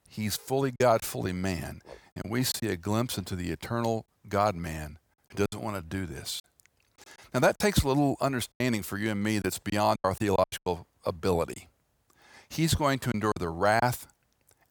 He's fully God, fully man, and we see a glimpse into the eternal God-man. He doesn't want to do this. Now, that takes a little understanding for you and me that's beyond our theological ability. He's going to endure the wrath